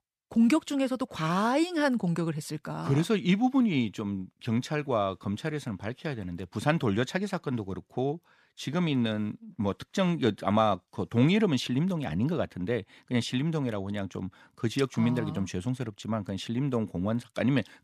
공격 중에서도 과잉한 공격을 했을까 그래서 이 부분이 좀 경찰과 검찰에서는 밝혀야 되는데 부산 돌려차기 사건도 그렇고 지금 있는 뭐 특정 아마 그동 이름은 신림동이 아닌 것 같은데 그냥 신림동이라고 그냥 좀그 지역 주민들에게 좀 죄송스럽지만 그건 신림동 공원 사건이면